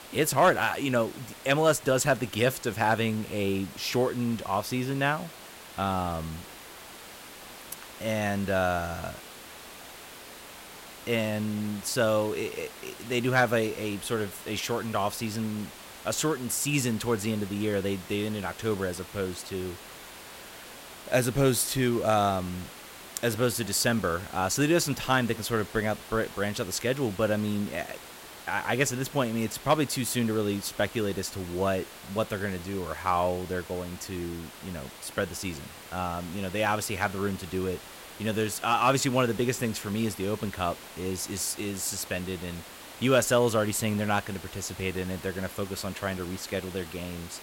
it's hard I, you know the mls does have the gift of having a shortened off season now um and uh and so it, it, they do have a, a sort of a shortened off season, a shortened season towards the end of the year. They they end in October as opposed to as opposed to um as opposed to December. Uh, so they do have some time they can sort of bring out branch out the schedule. But I mean. I, I guess at this point, I mean, it's probably too soon to really speculate as to what what they're going to do or how they're going to, you know, spread the season. Um, you know, they obviously have the room to do it. You know, there's uh, obviously one of the biggest things for me is the Open Cup is is is suspended, and USL is already saying they're not going to participate in it. They're going to focus on trying to reschedule their games,